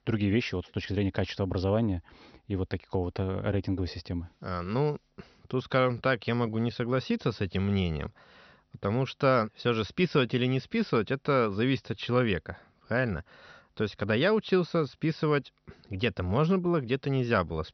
другие вещи вот с точки зрения качества образования и вот какого то рейтинговой системы? А, ну, тут, скажем так, я могу не согласиться с этим мнением, Потому что все же списывать или не списывать, это зависит от человека, правильно? То есть, когда я учился списывать, где-то можно было, где-то нельзя было